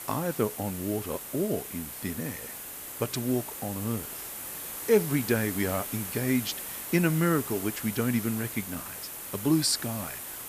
either on water or in thin air, but to walk on earth." Every day we are engaged in a miracle which we don't even recognize. A blue sky,